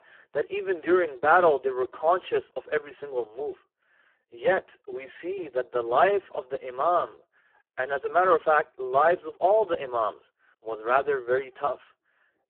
that even during battle they were conscious of every single move. Yet we see that the life of the Imam, and as a matter of fact, lives of all the Imams was rather very tough.